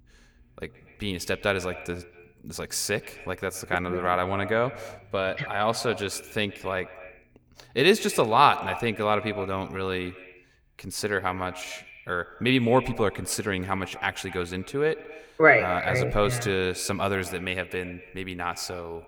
like being a stepdad is like the, it's like sick. Like that's the kind of the route I want to go. But I also just think like, it is just a lot, and I think a lot of people don't really consider how much. Or maybe more people are considering how much actually goes into it, Right. Uh, as right, opposed yeah. to some others that may have been maybe not so